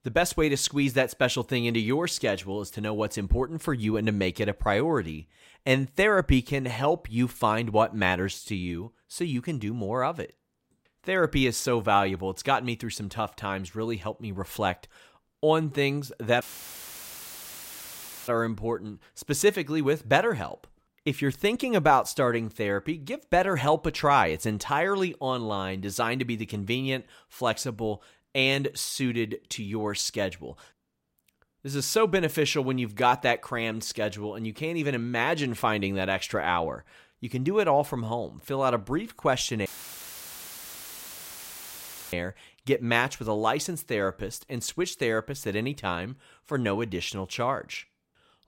the best way to squeeze that special thing into your schedule is to know what's important for you and to make it a priority and therapy can help you find what matters to you so you can do more of it therapy is so valuable it's gotten me through some tough times really helped me reflect on things that are important specifically with better help if you're thinking about starting therapy, give BetterHelp a try. It's entirely online, designed to be the convenient, flexible, and suited to your schedule. This is so beneficial when you've got that crammed schedule and you can't even imagine finding that extra hour. You can do it all from home. Fill out a brief questionnaire, get matched with a licensed therapist, and switch therapists at any time for no additional charge.